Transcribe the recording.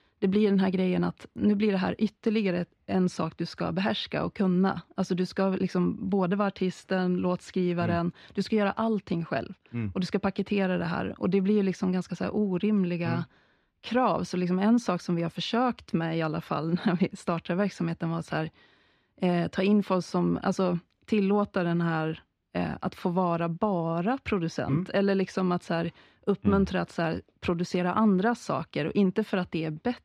Det blir den här grejen att, nu blir det här ytterligare en sak du ska behärska och kunna. Alltså, du ska liksom både vara artisten, låtskrivaren, mm. du ska göra allting själv. Mm. Och du ska paketera det här. Och det blir ju liksom ganska så här orimliga mm. krav. Så liksom en sak som vi har försökt med, i alla fall, när vi startade verksamheten var så här Eh, ta in folk som... Alltså, tillåta den här... Eh, att få vara bara producent. Mm. Eller liksom att så här uppmuntra mm. att så här producera andra saker. och Inte för att det är